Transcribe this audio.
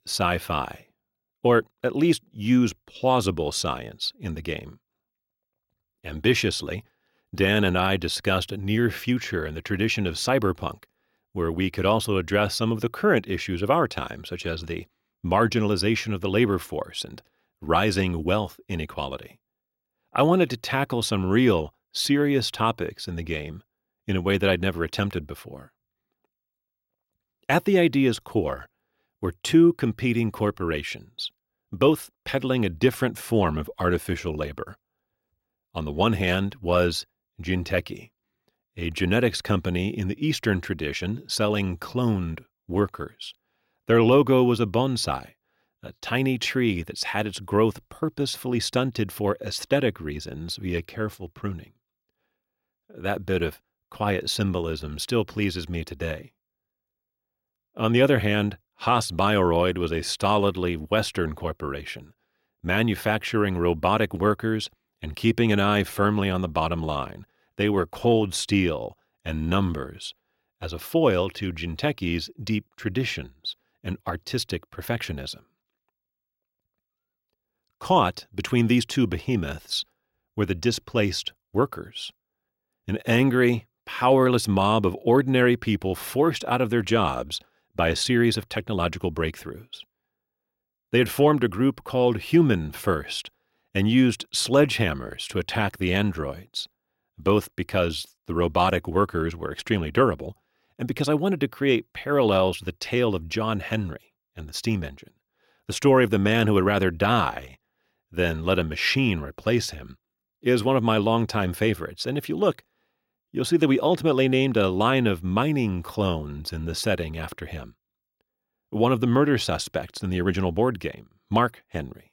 sci fi, or at least use plausible science in the game. Ambitiously, Dan and I discussed a near future in the tradition of cyberpunk, where we could also address some of the current issues of our time, such as the marginalization of the labor force and rising wealth inequality. I wanted to tackle some real, serious topics in the game in a way that I'd never attempted before. At the idea's core were two competing corporations, both peddling a different form of artificial labor. On the one hand was Jinteki, a genetics company in the Eastern tradition selling cloned workers. Their logo was a bonsai, a tiny tree that's had its growth purposefully stunted for aesthetic reasons via careful pruning. That bit of quiet symbolism still pleases me today. On the other hand, Haas BioRoid was a stolidly Western corporation, manufacturing robotic workers... And keeping an eye firmly on the bottom line, they were cold steel and numbers as a foil to Ginteki's deep traditions and artistic perfectionism. Caught between these two behemoths were the displaced workers, an angry, powerless mob of ordinary people forced out of their jobs by a series of technological breakthroughs. They had formed a group called Human First. And used sledgehammers to attack the androids, both because the robotic workers were extremely durable, and because I wanted to create parallels to the tale of John Henry and the steam engine. The story of the man who would rather die than let a machine replace him is one of my longtime favorites, and if you look, you'll see that we ultimately named a line of mining clones in the setting after him. One of the murder suspects in the original board game, Mark Henry.